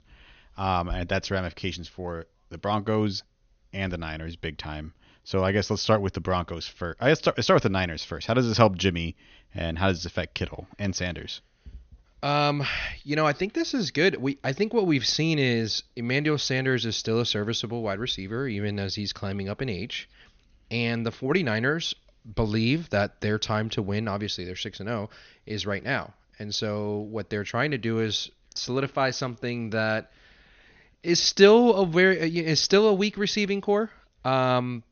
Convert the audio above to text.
Um, and that's ramifications for the Broncos and the Niners, big time. So I guess let's start with the Broncos first. I guess start start with the Niners first. How does this help Jimmy, and how does this affect Kittle and Sanders? Um, you know, I think this is good. We I think what we've seen is Emmanuel Sanders is still a serviceable wide receiver even as he's climbing up in age. And the 49ers believe that their time to win, obviously they're 6 and 0, is right now. And so what they're trying to do is solidify something that is still a very, is still a weak receiving core, um,